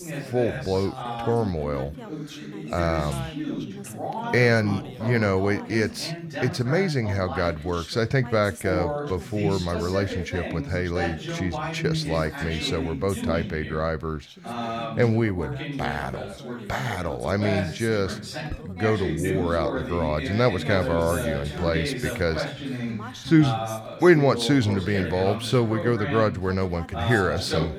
full bloat turmoil. Um, and, you know, it, it's, it's amazing how God works. I think back uh, before my relationship with Haley, she's just like me. So we're both type A drivers, and we would battle battle. I mean, just go to war out in the garage. And that was kind of our arguing place because Susan, we didn't want Susan to be involved. So we go to the garage where no one could hear us. And